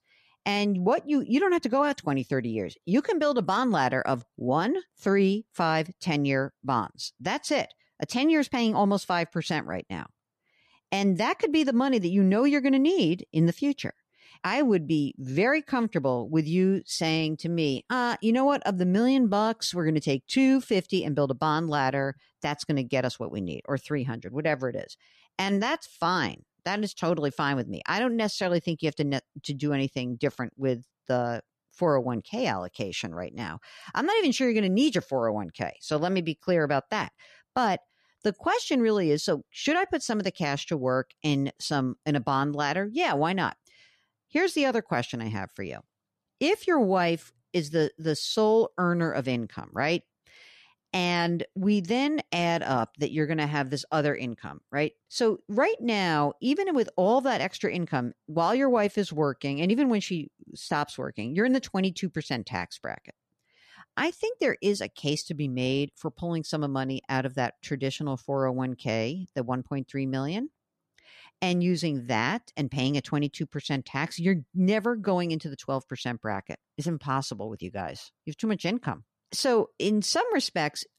And what you you don't have to go out 20, 30 years, you can build a bond ladder of one, three, five, 10 year bonds. That's it. A 10 year is paying almost 5% right now. And that could be the money that you know you're going to need in the future i would be very comfortable with you saying to me uh, you know what of the million bucks we're going to take 250 and build a bond ladder that's going to get us what we need or 300 whatever it is and that's fine that is totally fine with me i don't necessarily think you have to, ne- to do anything different with the 401k allocation right now i'm not even sure you're going to need your 401k so let me be clear about that but the question really is so should i put some of the cash to work in some in a bond ladder yeah why not Here's the other question I have for you. If your wife is the, the sole earner of income, right? And we then add up that you're going to have this other income, right? So, right now, even with all that extra income, while your wife is working, and even when she stops working, you're in the 22% tax bracket. I think there is a case to be made for pulling some of money out of that traditional 401k, the 1.3 million. And using that and paying a 22% tax, you're never going into the 12% bracket. It's impossible with you guys. You have too much income. So, in some respects,